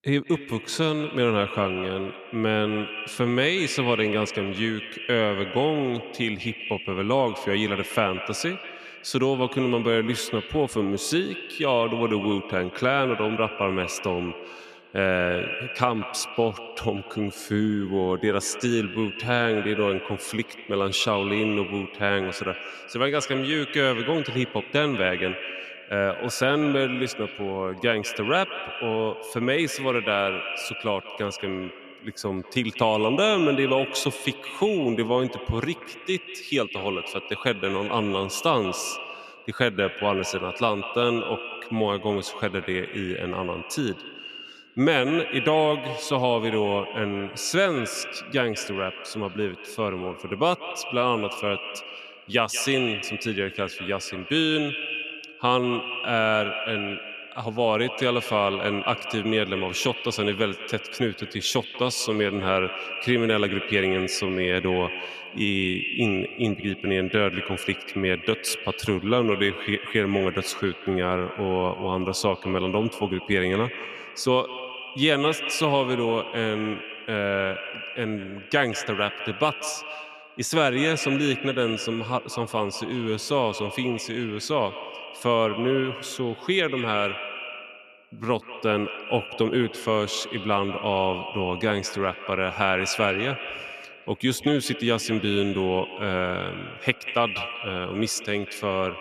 är uppvuxen med den här genren men för mig så var det en ganska mjuk övergång till hiphop överlag för jag gillade fantasy. Så vad kunde man börja lyssna på för musik? Ja, då var det Wu-Tang Clan och de rappade mest om Eh, kampsport om kung fu och deras stil, wu det är då en konflikt mellan Shaolin och wu och så Så det var en ganska mjuk övergång till hiphop den vägen. Eh, och sen med att lyssna på gangsterrap och för mig så var det där såklart ganska liksom tilltalande men det var också fiktion, det var inte på riktigt helt och hållet för att det skedde någon annanstans. Det skedde på andra sidan Atlanten och många gånger så skedde det i en annan tid. Men idag så har vi då en svensk gangsterrap som har blivit föremål för debatt bland annat för att Yassin, som tidigare kallades för Yassin-byn. han Byn han har varit i alla fall en aktiv medlem av Shottaz. Han är väldigt tätt knutet till Shottaz som är den här kriminella grupperingen som är då inbegripen i en dödlig konflikt med Dödspatrullen och det sker många dödsskjutningar och, och andra saker mellan de två grupperingarna. Så Genast så har vi då en, eh, en gangsterrap-debatt i Sverige som liknar den som, som fanns i USA som finns i USA. För nu så sker de här brotten och de utförs ibland av då gangsterrappare här i Sverige. Och Just nu sitter bin Byn eh, häktad eh, och misstänkt för